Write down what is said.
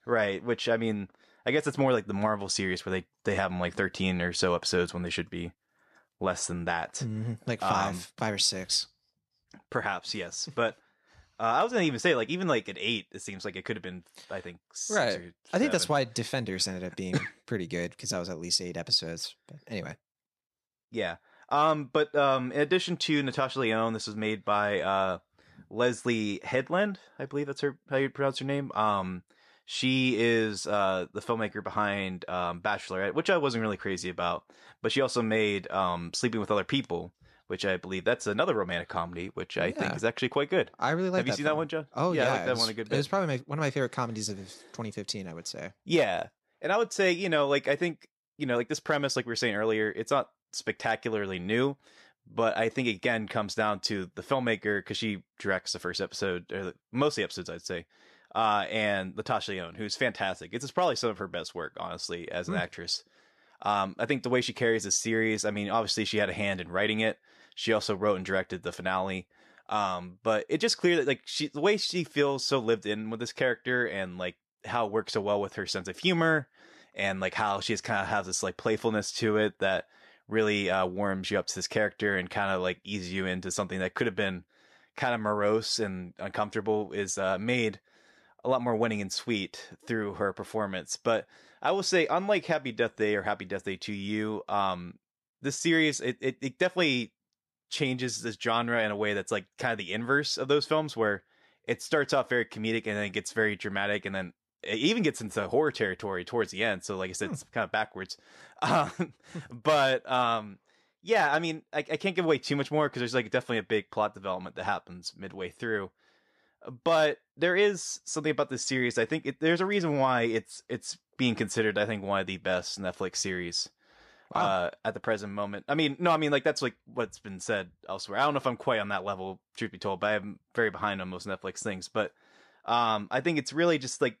right, which I mean, I guess it's more like the Marvel series where they, they have them like 13 or so episodes when they should be. Less than that, mm-hmm. like five um, five or six, perhaps. Yes, but uh, I was gonna even say, like, even like at eight, it seems like it could have been, I think, six right. Or I think that's why Defenders ended up being pretty good because I was at least eight episodes, but anyway, yeah. Um, but um, in addition to Natasha Leone, this was made by uh Leslie Headland, I believe that's her how you pronounce her name. Um she is uh, the filmmaker behind um, Bachelorette, which I wasn't really crazy about, but she also made um, *Sleeping with Other People*, which I believe that's another romantic comedy, which yeah. I think is actually quite good. I really like. that Have you seen film. that one, John? Oh, yeah, yeah. I that it was, one a good bit. It was probably my, one of my favorite comedies of 2015, I would say. Yeah, and I would say, you know, like I think, you know, like this premise, like we were saying earlier, it's not spectacularly new, but I think again comes down to the filmmaker because she directs the first episode, or the, mostly episodes, I'd say. Uh, and Natasha Leone, who's fantastic. it's probably some of her best work, honestly, as an mm. actress. Um I think the way she carries this series, I mean, obviously she had a hand in writing it. She also wrote and directed the finale. Um, but it's just clear that like she the way she feels so lived in with this character and like how it works so well with her sense of humor and like how she just kind of has this like playfulness to it that really uh, warms you up to this character and kind of like eases you into something that could have been kind of morose and uncomfortable is uh, made. A lot more winning and sweet through her performance, but I will say, unlike Happy Death Day or Happy Death Day to You, um, the series it, it it definitely changes this genre in a way that's like kind of the inverse of those films, where it starts off very comedic and then it gets very dramatic, and then it even gets into horror territory towards the end. So, like I said, oh. it's kind of backwards. but um, yeah, I mean, I, I can't give away too much more because there's like definitely a big plot development that happens midway through. But there is something about this series. I think it, there's a reason why it's it's being considered. I think one of the best Netflix series wow. uh, at the present moment. I mean, no, I mean like that's like what's been said elsewhere. I don't know if I'm quite on that level. Truth be told, but I'm very behind on most Netflix things. But um, I think it's really just like